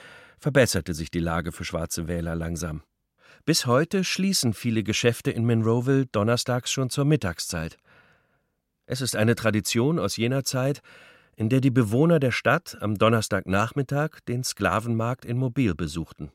verbesserte sich die Lage für schwarze Wähler langsam. Bis heute schließen viele Geschäfte in Monroeville donnerstags schon zur Mittagszeit. Es ist eine Tradition aus jener Zeit, in der die Bewohner der Stadt am Donnerstagnachmittag den Sklavenmarkt in Mobil besuchten.